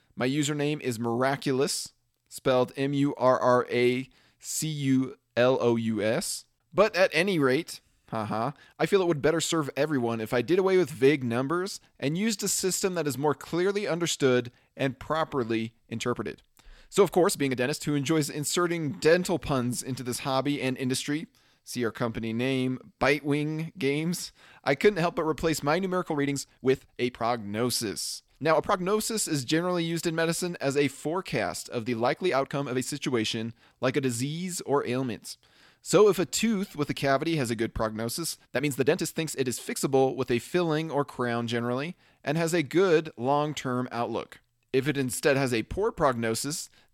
my username is miraculous, spelled M U R R A C U L O U S, but at any rate, haha, uh-huh, I feel it would better serve everyone if I did away with vague numbers and used a system that is more clearly understood and properly interpreted. So, of course, being a dentist who enjoys inserting dental puns into this hobby and industry, see our company name, Bitewing Games, I couldn't help but replace my numerical readings with a prognosis. Now, a prognosis is generally used in medicine as a forecast of the likely outcome of a situation like a disease or ailment. So, if a tooth with a cavity has a good prognosis, that means the dentist thinks it is fixable with a filling or crown generally and has a good long term outlook. If it instead has a poor prognosis,